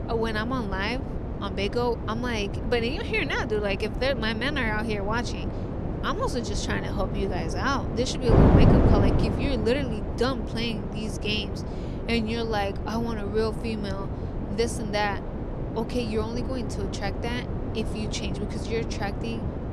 When I'm on live on Bego, I'm like, but you here now, dude. Like, if they're, my men are out here watching. I'm also just trying to help you guys out. This should be a little wake up call. Like, if you're literally done playing these games and you're like, I want a real female, this and that, okay, you're only going to attract that if you change because you're attracting